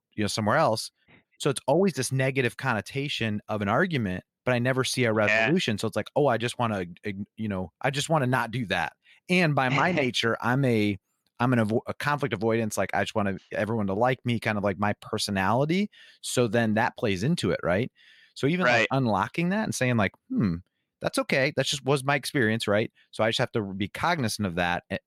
you know, somewhere else. So it's always this negative connotation of an argument, but I never see a resolution. Yeah. So it's like, oh, I just want to, you know, I just want to not do that. And by yeah. my nature, I'm a I'm an avo- a conflict avoidance. Like, I just want to, everyone to like me, kind of like my personality. So then that plays into it, right? So, even right. Like unlocking that and saying, like, hmm, that's okay. That just was my experience, right? So, I just have to be cognizant of that,